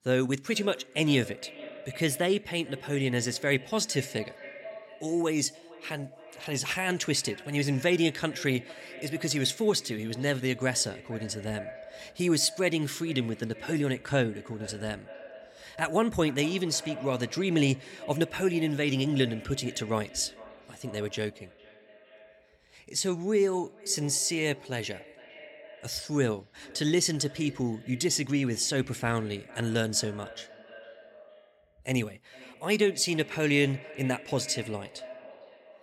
though, with pretty much any of it because they paint napoleon as this very positive figure always hand, had his hand twisted when he was invading a country is because he was forced to he was never the aggressor according to them he was spreading freedom with the napoleonic code according to them at one point they even speak rather dreamily of napoleon invading england and putting it to rights i think they were joking it's a real sincere pleasure a thrill to listen to people you disagree with so profoundly and learn so much Anyway, I don't see Napoleon in that positive light.